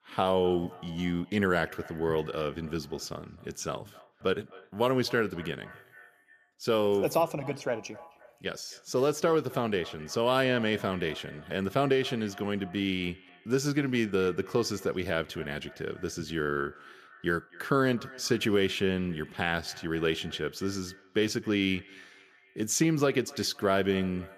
how you interact with the world of invisible sun itself but why don't we start at the beginning so that's often a good strategy. Yes. So let's start with the foundation. So I am a foundation and the foundation is going to be this is going to be the the closest that we have to an adjective. This is your your current situation, your past, your relationships. This is basically it seems like it's describing